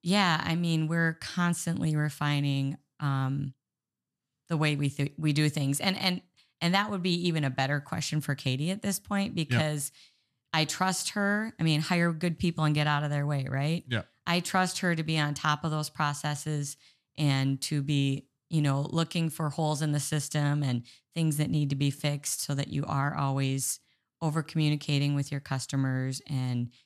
yeah, I mean, we're constantly refining um, the way we th- we do things, and and and that would be even a better question for Katie at this point because yeah. I trust her. I mean, hire good people and get out of their way, right? Yeah, I trust her to be on top of those processes and to be you know looking for holes in the system and things that need to be fixed so that you are always over communicating with your customers and